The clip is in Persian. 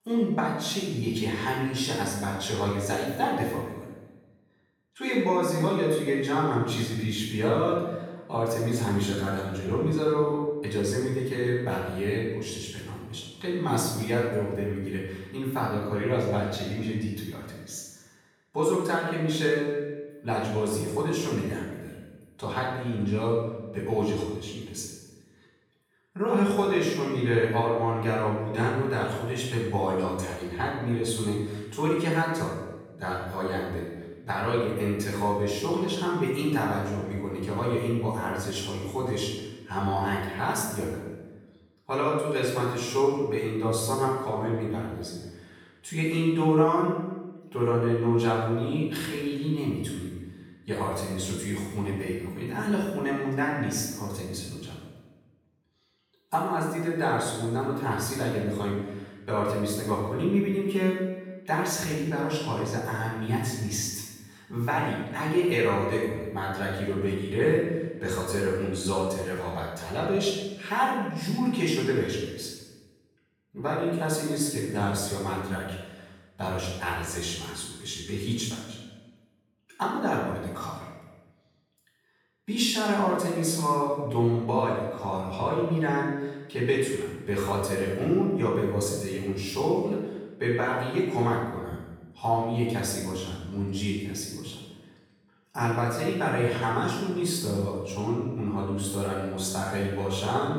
اون بچه که همیشه از بچه های زعیفتر دفاع میکنه توی بازی ها یا توی جمع هم چیزی پیش بیاد آرتمیس همیشه قدم جلو میذاره و اجازه میده که بقیه پشتش پنهان بشن خیلی مسئولیت به عهده میگیره این فداکاری رو از بچگی میشه دید توی آرتمیس بزرگتر که میشه لجبازی خودش رو نگه میداره تا حدی اینجا به اوج خودش میرسه راه خودش رو میره آرمانگرا بودن رو در خودش به بالاترین حد میرسونه طوری که حتی در آینده برای انتخاب شغلش هم به این توجه میکنه که آیا این با ارزش های خودش هماهنگ هست یا نه حالا تو قسمت شغل به این داستان هم کامل میپردازیم توی این دوران دوران نوجوانی خیلی نمیتونید یه آرتمیس رو توی خونه پیدا کنید اهل خونه موندن نیست آرتمیس نوجوان اما از دید درس خوندن و تحصیل اگه بخوایم به آرتمیس نگاه کنیم میبینیم که درس خیلی براش حائز اهمیت نیست ولی اگه اراده کنه مدرکی رو بگیره به خاطر اون ذات رقابت طلبش هر جور که شده بهش میرسه ولی کسی نیست که درس یا مدرک براش ارزش محسوب بشه به هیچ وجه اما در مورد کار بیشتر آرتمیس ها دنبال کارهایی میرن که بتونن به خاطر اون یا به واسطه اون شغل به بقیه کمک کنن حامی کسی باشن منجی کسی باشن البته این برای همهشون نیست چون اونها دوست دارن مستقل باشن